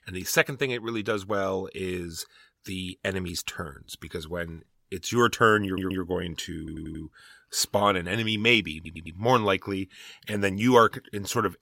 and the second thing it really does well is the enemies turns because when it's your turn you're going to spawn an enemy maybe more than likely and then you are in sort of